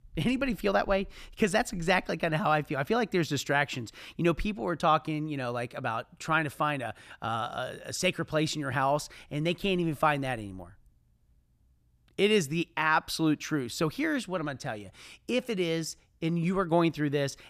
Anybody feel that way? Because that's exactly kind of how I feel. I feel like there's distractions. You know, people were talking. You know, like about trying to find a uh, a sacred place in your house, and they can't even find that anymore. It is the absolute truth. So here's what I'm gonna tell you: if it is, and you are going through this,